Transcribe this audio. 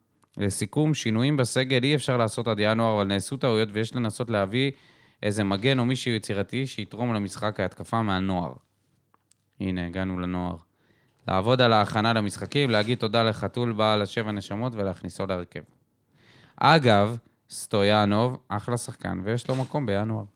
לסיכום, שינויים בסגל אי אפשר לעשות עד ינואר, אבל נעשו טעויות ויש לנסות להביא איזה מגן או מישהו יצירתי שיתרום למשחק ההתקפה מהנוער. הנה, הגענו לנוער. לעבוד על ההכנה למשחקים, להגיד תודה לחתול בעל השבע נשמות ולהכניסו להרכב. אגב, סטויאנוב אחלה שחקן, ויש לו מקום בינואר.